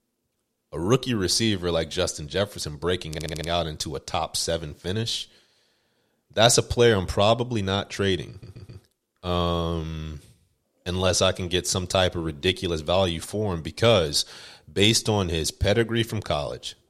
A rookie receiver like Justin Jefferson breaking out into a top seven finish, that's a player I'm probably not trading um, unless I can get some type of ridiculous value for him. Because based on his pedigree from college,